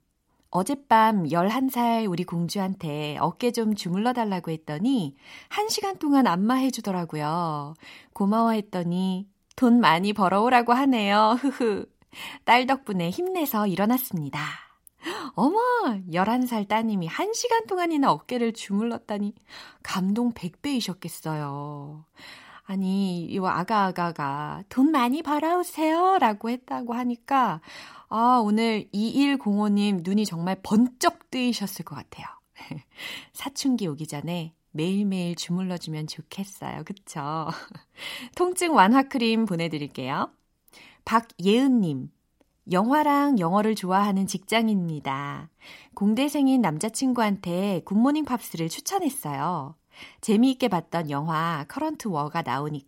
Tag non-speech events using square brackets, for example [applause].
어젯밤 11살 우리 공주한테 어깨 좀 주물러 달라고 했더니 1시간 동안 안마 해주더라고요 고마워 했더니 돈 많이 벌어오라고 하네요 [laughs] 딸 덕분에 힘내서 일어났습니다 어머 11살 따님이 1시간 동안이나 어깨를 주물렀다니 감동 100배 이셨겠어요 아니, 이 아가아가가 돈 많이 벌어오세요라고 했다고 하니까, 아, 오늘 2105님 눈이 정말 번쩍 뜨이셨을 것 같아요. 사춘기 오기 전에 매일매일 주물러주면 좋겠어요. 그쵸? 통증 완화크림 보내드릴게요. 박예은님, 영화랑 영어를 좋아하는 직장입니다. 공대생인 남자친구한테 굿모닝 팝스를 추천했어요. 재미있게 봤던 영화 커런트 워가